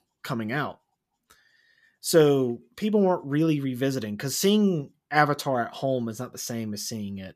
coming out so people weren't really revisiting because seeing Avatar at home is not the same as seeing it